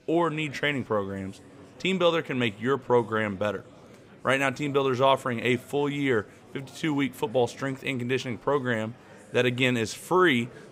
or need training programs, Team Builder can make your program better. Right now, Team Builder is offering a full year, 52 week football strength and conditioning program that, again, is free